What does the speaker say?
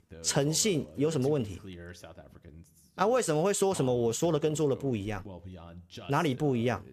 ，诚信有什么问题？啊，为什么会说什么我说的跟做的不一样？哪里不一样